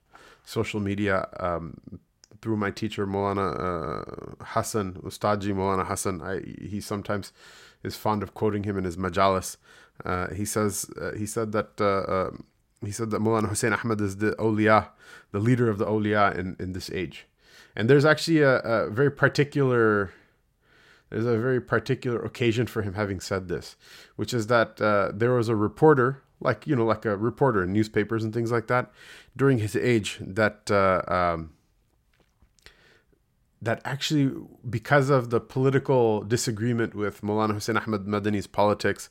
social media um, through my teacher Mawlānā uh, hassan ustadji Mawlānā hassan I, he sometimes is fond of quoting him in his majalis uh, he says uh, he said that uh, uh, he said that Mulan Hussein Ahmad is the awliya, the leader of the oah in, in this age and there 's actually a, a very particular there 's a very particular occasion for him having said this, which is that uh, there was a reporter like you know like a reporter in newspapers and things like that during his age that uh, um, that actually, because of the political disagreement with Maulana Hussain Ahmed Madani's politics,